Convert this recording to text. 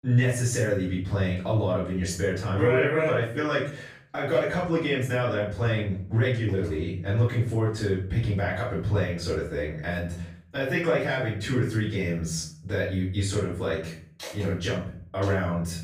necessarily be playing a lot of in your spare time or right, whatever right. but i feel like I've got a couple of games now that I'm playing regularly and looking forward to picking back up and playing sort of thing. And I think like having two or three games that you you sort of like, you know, jump around.